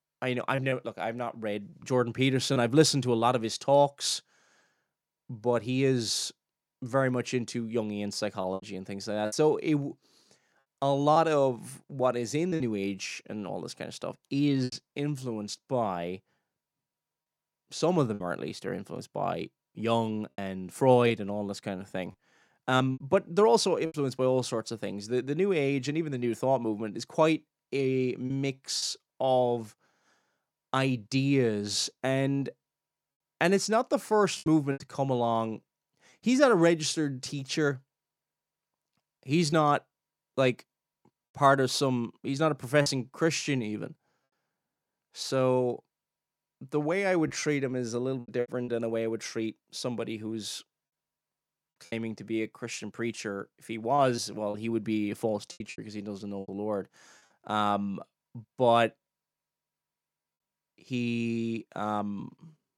i know i've never look i've not read jordan peterson i've listened to a lot of his talks but he is very much into jungian psychology and things like that so it, a lot of what is in the new age and all this kind of stuff is influenced by some of them are at least are influenced by jung and freud and all this kind of thing Um, but they're also influenced by all sorts of things the, the new age and even the new thought movement is quite a mix of ideas and and it's not the first movement to come along he's not a registered teacher he's not like part of some he's not a professing christian even so the way i would treat him is a little bit different than the way i would treat somebody who's claiming to be a christian preacher if he was well he would be a false teacher because he doesn't know the lord um, but he, um,